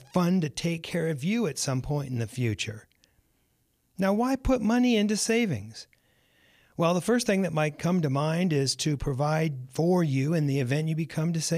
fund to take care of you at some point in the future now why put money into savings well the first thing that might come to mind is to provide for you in the event you become